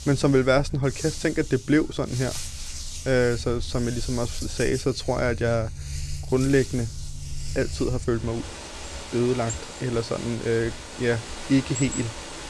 men som vil være sådan, hold kæft, tænk at det blev sådan her. Øh, så som jeg ligesom også sagde, så tror jeg, at jeg grundlæggende altid har følt mig ødelagt, eller sådan, øh, ja, ikke helt.